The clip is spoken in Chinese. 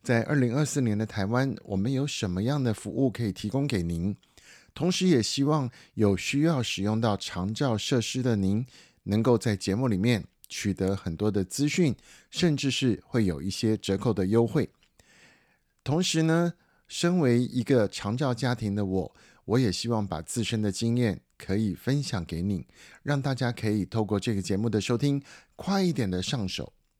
在二零二四年的台湾，我们有什么样的服务可以提供给您。同时，也希望有需要使用到长照设施的您。能够在节目里面取得很多的资讯，甚至是会有一些折扣的优惠。同时呢，身为一个长照家庭的我，我也希望把自身的经验可以分享给你，让大家可以透过这个节目的收听，快一点的上手